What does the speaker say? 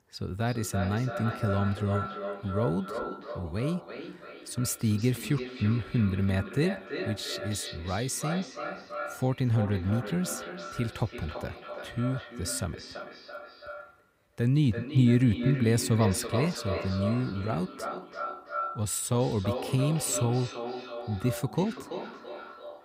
så so that is a 19 km vei road, or or way, som stiger 1400 1400 meter, which is rising 1400 meters, til toppunktet, to the the summit. Den ny, nye ruten ble så vanskelig, so so, so new route was so, or became so difficult,